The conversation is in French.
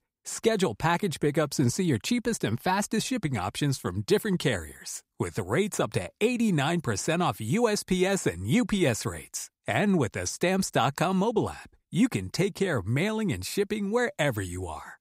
Schedule package pickups and see your cheapest and fastest shipping options from different carriers with rates up to 89% off USPS and UPS rates. And with the stamps.com mobile app, you can take care of mailing and shipping wherever you are.